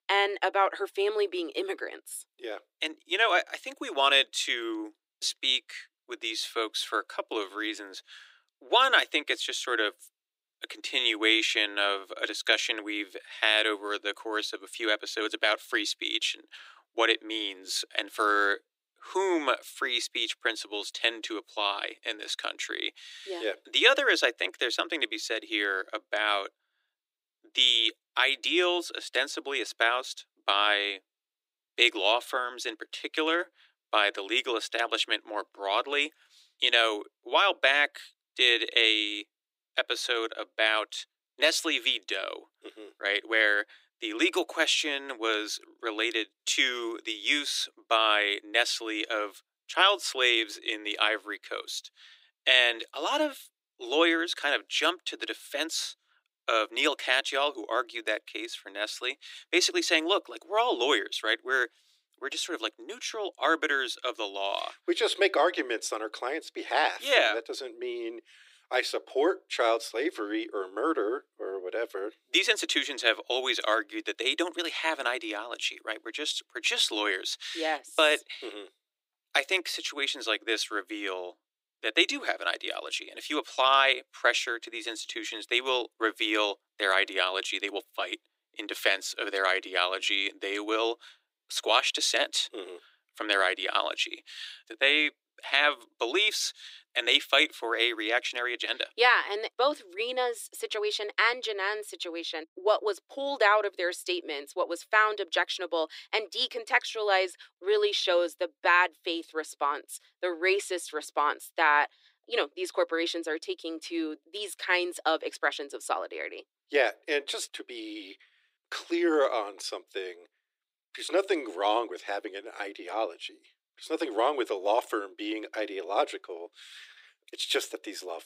and about her family being immigrants yeah and you know i, I think we wanted to speak with these folks for a couple of reasons one i think it's just sort of a continuation of a discussion we've had over the course of a few episodes about free speech and what it means and for whom free speech principles tend to apply in this country yeah. Yeah. the other is i think there's something to be said here about the ideals ostensibly espoused by big law firms in particular by the legal establishment more broadly you know a while back did a episode about nestle v doe mm-hmm. right where the legal question was related to the use by nestle of child slaves in the ivory coast and a lot of lawyers kind of jumped to the defense of neil catchall who argued that case for nestle basically saying look like we're all lawyers right we're we're just sort of like neutral arbiters of the law we just make arguments on our clients behalf yeah and that doesn't mean I support child slavery or murder or whatever. These institutions have always argued that they don't really have an ideology, right? We're just we're just lawyers. Yes. But mm-hmm. I think situations like this reveal that they do have an ideology. And if you apply pressure to these institutions, they will reveal their ideology. They will fight in defense of their ideology. They will squash dissent mm-hmm. from their ideology. That they have beliefs and they fight for a reactionary agenda yeah and both rena's situation and janan's situation what was pulled out of their statements what was found objectionable and decontextualized really shows the bad faith response the racist response that you know these corporations are taking to these kinds of expressions of solidarity yeah and just to be clear on something there's nothing wrong with having an ideology there's nothing wrong with a law firm being ideological. It's just that these law